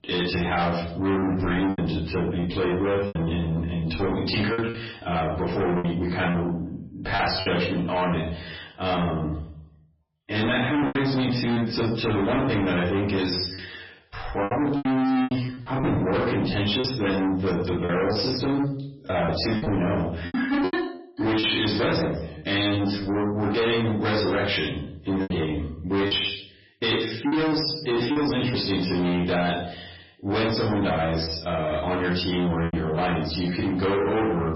it to have room to breathe and to, to be played with and and, and, to- and tinkered uh, before we we kind of r- pass judgment on it um, and that kind of brings me to to to the one thing that i think is probably probably more contentious than the the barrel system uh 2.0 Which is rezzing, and we're, we're getting resurrection in the game. Which it feels it feels interesting to me that when someone dies uh, on your team or in your alliance, you can go over